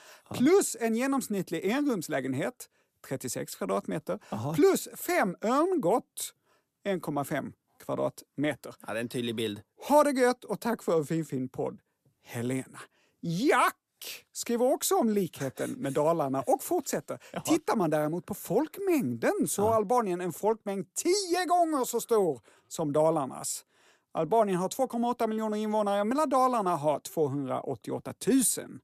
plus en genomsnittlig enrumslägenhet, 36 kvadratmeter plus fem öngott 1,5 kvadratmeter. Ja, det är en tydlig bild. Ha det gött och tack för en fin, fin podd, Helena. Jack! skriver också om likheten med Dalarna och fortsätter. Jaha. Tittar man däremot på folkmängden så har Albanien en folkmängd tio gånger så stor som Dalarnas. Albanien har 2,8 miljoner invånare medan Dalarna har 288